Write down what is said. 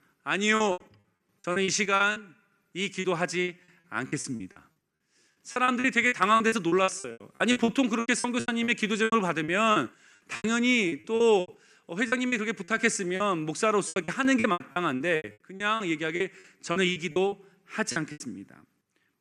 아니요. 저는 이 시간 이 기도하지 않겠습니다. 사람들이 되게 당황돼서 놀랐어요. 아니, 보통 그렇게 성교사님의 기도 제목을 받으면 당연히 또 회장님이 그렇게 부탁했으면 목사로서 이렇게 하는 게 마땅한데 그냥 얘기하게 저는 이 기도 하지 않겠습니다.